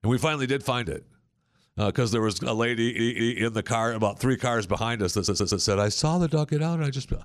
and we finally did find it because uh, there was a lady in the car about three cars behind us that said i saw the dog get out and i just